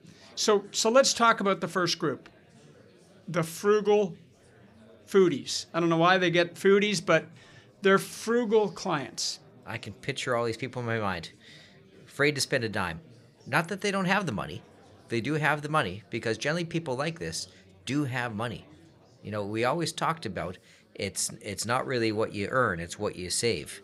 So so let's talk about the first group. The frugal foodies. I don't know why they get foodies but they're frugal clients i can picture all these people in my mind afraid to spend a dime not that they don't have the money they do have the money because generally people like this do have money you know we always talked about it's it's not really what you earn it's what you save